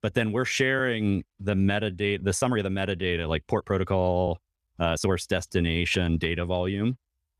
But then we're sharing the metadata, the summary of the metadata, like port protocol, uh, source, destination, data volume.